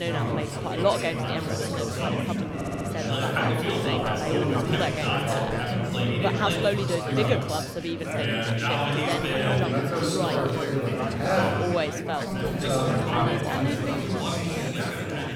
now play quite a lot of games at the Emirates and have kind of publicly said that that's their long-term aim to play almost all their games there. But how slowly those bigger clubs have even taken that shift to then like jump right in, always felt. Like, and those wild. and those bigger clubs get like